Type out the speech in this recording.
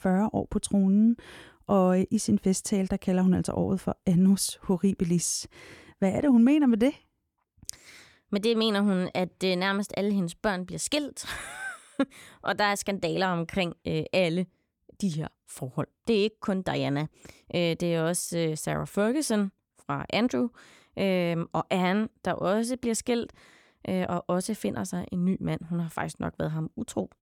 40 år på tronen. Og i sin festtal der kalder hun altså året for Annus Horribilis. Hvad er det, hun mener med det? Med det mener hun, at øh, nærmest alle hendes børn bliver skilt. og der er skandaler omkring øh, alle de her forhold. Det er ikke kun Diana. Det er også Sarah Ferguson fra Andrew, og Anne, der også bliver skilt, og også finder sig en ny mand. Hun har faktisk nok været ham utro.